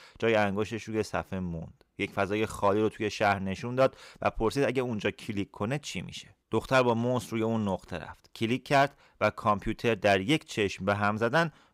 جای انگشتش روی صفحه موند یک فضای خالی رو توی شهر نشون داد و پرسید اگه اونجا کلیک کنه چی میشه دختر با موس روی اون نقطه رفت کلیک کرد و کامپیوتر در یک چشم به هم زدن